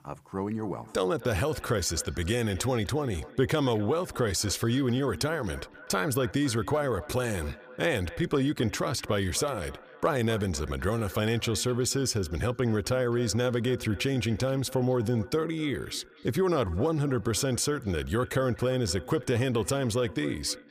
of Growing Your Wealth. Don't let the health crisis that began in 2020 become a wealth crisis for you in your retirement. Times like these require a plan and people you can trust by your side. Brian Evans of Madrona Financial Services has been helping retirees navigate through changing times for more than 30 years. If you're not 100% certain that your current plan is equipped to handle times like these,